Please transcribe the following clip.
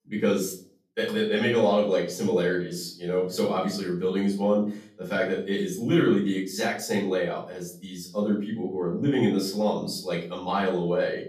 because. They, they make a lot of like similarities, you know. So obviously, her building is one. The fact that it is literally the exact same layout as these other people who are living in the slums, like a mile away.